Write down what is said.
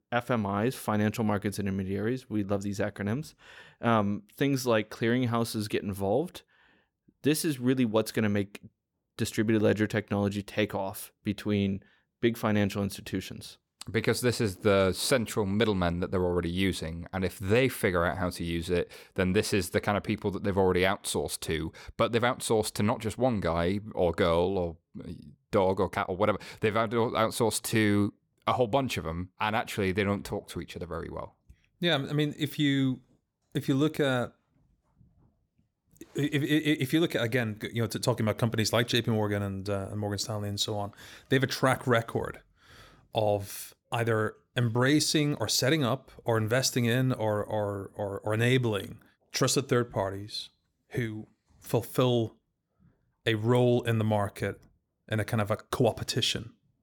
FMIs, financial markets intermediaries, we love these acronyms, um, things like clearinghouses get involved, this is really what's going to make distributed ledger technology take off between big financial institutions. Because this is the central middleman that they're already using, and if they figure out how to use it, then this is the kind of people that they've already outsourced to. But they've outsourced to not just one guy or girl or dog or cat or whatever; they've outsourced to a whole bunch of them, and actually, they don't talk to each other very well. Yeah, I mean, if you if you look at if if, if you look at again, you know, to talking about companies like JP Morgan and, uh, and Morgan Stanley and so on, they have a track record of either embracing or setting up or investing in or, or or or enabling trusted third parties who fulfill a role in the market in a kind of a co-competition